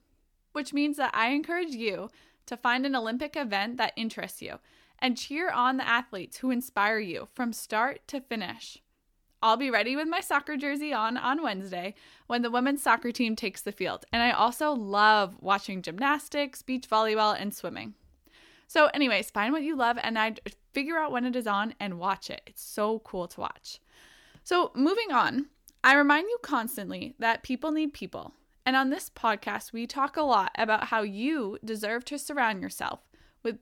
Which means that I encourage you to find an Olympic event that interests you and cheer on the athletes who inspire you from start to finish i'll be ready with my soccer jersey on on wednesday when the women's soccer team takes the field and i also love watching gymnastics beach volleyball and swimming so anyways find what you love and i figure out when it is on and watch it it's so cool to watch so moving on i remind you constantly that people need people and on this podcast we talk a lot about how you deserve to surround yourself with